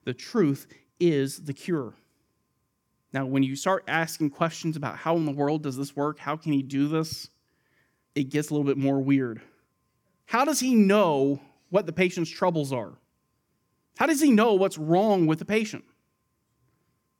The truth is the cure. Now, when you start asking questions about how in the world does this work? How can he do this? It gets a little bit more weird. How does he know what the patient's troubles are? How does he know what's wrong with the patient?